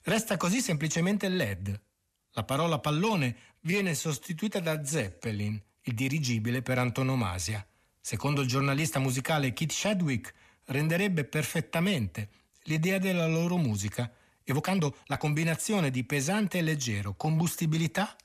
Resta così semplicemente LED. La parola pallone viene sostituita da Zeppelin il dirigibile per Antonomasia. Secondo il giornalista musicale Keith Shadwick renderebbe perfettamente l'idea della loro musica, evocando la combinazione di pesante e leggero, combustibilità